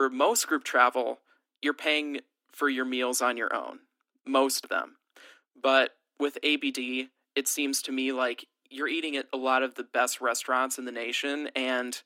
most group travel, you're paying for your meals on your own, most of them. But with ABD, it seems to me like you're eating at a lot of the best restaurants in the nation, and